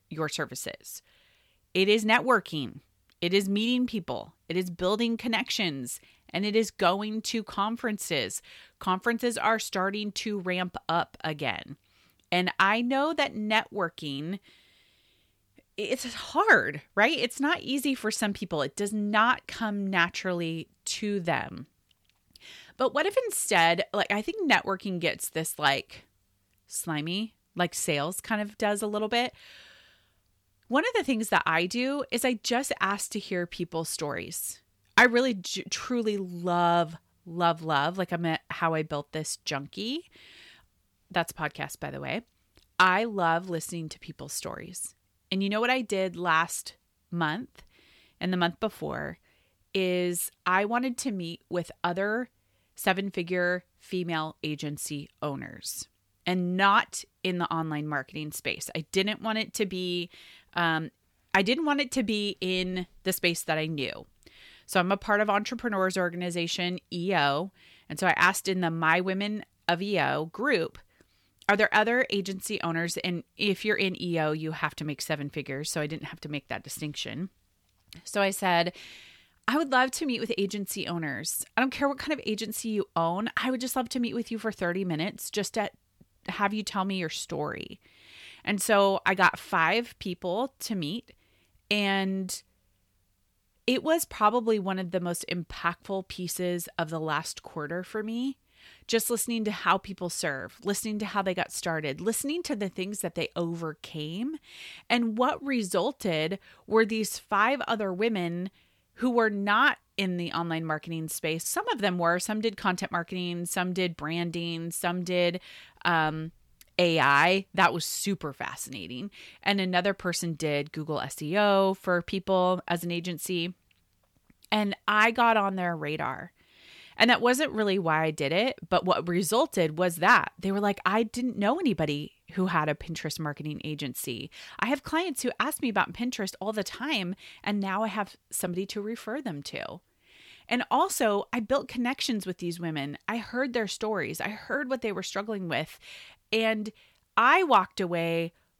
your services it is networking. It is meeting people. It is building connections and it is going to conferences. Conferences are starting to ramp up again. And I know that networking it's hard, right? It's not easy for some people. It does not come naturally to them. But what if instead, like I think networking gets this like slimy, like sales kind of does a little bit? One of the things that I do is I just ask to hear people's stories. I really, j- truly love, love, love, like I'm at How I Built This Junkie. That's a podcast, by the way. I love listening to people's stories. And you know what I did last month and the month before is I wanted to meet with other seven-figure female agency owners and not in the online marketing space i didn't want it to be um, i didn't want it to be in the space that i knew so i'm a part of entrepreneurs organization eo and so i asked in the my women of eo group are there other agency owners and if you're in eo you have to make seven figures so i didn't have to make that distinction so i said i would love to meet with agency owners i don't care what kind of agency you own i would just love to meet with you for 30 minutes just at have you tell me your story? And so I got five people to meet, and it was probably one of the most impactful pieces of the last quarter for me just listening to how people serve, listening to how they got started, listening to the things that they overcame. And what resulted were these five other women. Who were not in the online marketing space. Some of them were, some did content marketing, some did branding, some did um, AI. That was super fascinating. And another person did Google SEO for people as an agency. And I got on their radar. And that wasn't really why I did it. But what resulted was that they were like, I didn't know anybody. Who had a Pinterest marketing agency? I have clients who ask me about Pinterest all the time, and now I have somebody to refer them to. And also, I built connections with these women. I heard their stories, I heard what they were struggling with, and I walked away